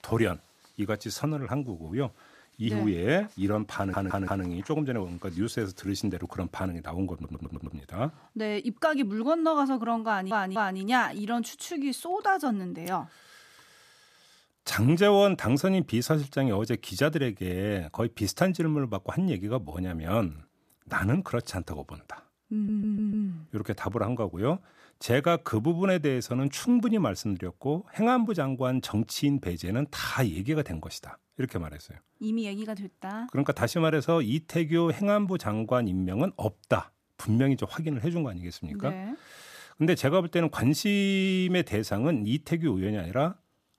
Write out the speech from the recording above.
돌연 이 같이 선언을 한 거고요. 이후에 네. 이런 반응이 조금 전에 뉴스에서 들으신 대로 그런 반응이 나온 겁니다. 네, 입각이 물건 너가서 그런 거 아니냐 이런 추측이 쏟아졌는데요. 장재원 당선인 비서실장이 어제 기자들에게 거의 비슷한 질문을 받고 한 얘기가 뭐냐면 나는 그렇지 않다고 본다. 음. 이렇게 답을 한 거고요. 제가 그 부분에 대해서는 충분히 말씀드렸고 행안부 장관 정치인 배제는 다 얘기가 된 것이다. 이렇게 말했어요. 이미 얘기가 됐다. 그러니까 다시 말해서 이태규 행안부 장관 임명은 없다. 분명히 좀 확인을 해준거 아니겠습니까? 그런데 네. 제가 볼 때는 관심의 대상은 이태규 의원이 아니라